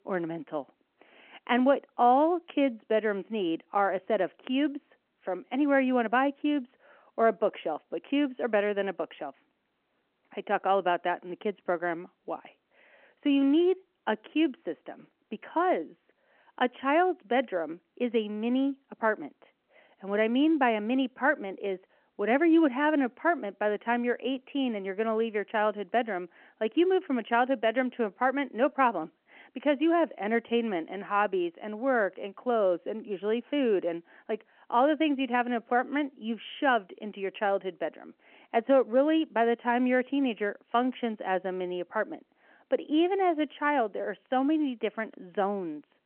ornamental. And what all kids' bedrooms need are a set of cubes. From anywhere you want to buy cubes or a bookshelf, but cubes are better than a bookshelf. I talk all about that in the kids program why. So you need a cube system because a child's bedroom is a mini apartment. And what I mean by a mini apartment is. Whatever you would have in an apartment by the time you're 18 and you're gonna leave your childhood bedroom, like you move from a childhood bedroom to an apartment, no problem. Because you have entertainment and hobbies and work and clothes and usually food and like all the things you'd have in an apartment, you've shoved into your childhood bedroom. And so it really, by the time you're a teenager, functions as a mini apartment. But even as a child, there are so many different zones.